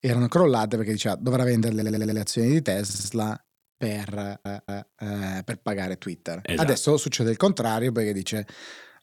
erano crollate perché diceva dovrà vendere le azioni di Tesla per, eh, per pagare Twitter. Esatto. Adesso succede il contrario, perché dice: